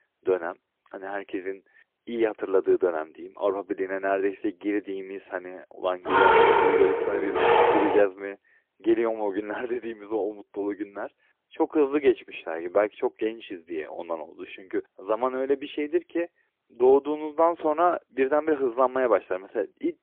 dönem. Hani herkesin iyi hatırladığı dönem diyeyim. Avrupa Birliği'ne neredeyse girdiğimiz hani ulan giriyor muyuz Bulgaristan'a vizesiz gireceğiz mi? Geliyor mu o günler dediğimiz o mutlu günler. Çok hızlı geçmişler gibi belki çok gençiz diye ondan oldu. Çünkü zaman öyle bir şeydir ki doğduğunuzdan sonra birdenbire hızlanmaya başlar. Mesela ilk